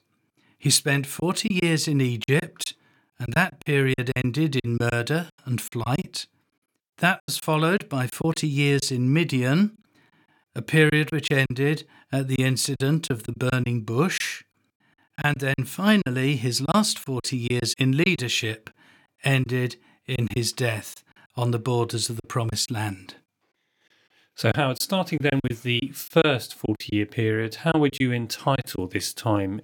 he spent 40 years in egypt and that period ended in murder and flight that was followed by forty years in midian a period which ended at the incident of the burning bush and then finally his last forty years in leadership ended in his death on the borders of the promised land. so how starting then with the first forty year period how would you entitle this time